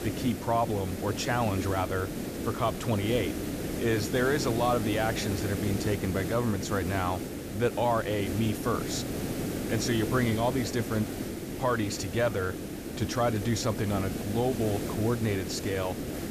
the key problem or challenge rather for COP28 is there is a lot of the actions that are being taken by governments right now that are a me first and so you're bringing all these different parties together to try to do something on a global coordinated scale